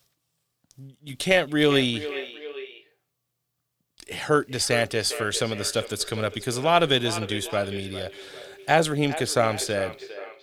you can't really hurt DeSantis for some of the stuff that's coming up because a lot of it is induced by the media. As Raheem Kassam said,